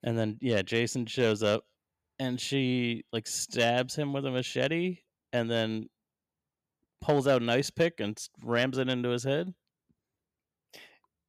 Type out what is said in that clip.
And then yeah, Jason shows up and she like stabs him with a machete and then pulls out an ice pick and rams it into his head.